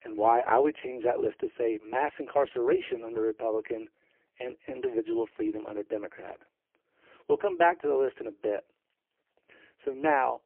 and why I would change that list to say mass incarceration under Republican and individual freedom under Democrat. We'll come back to the list in a bit. So now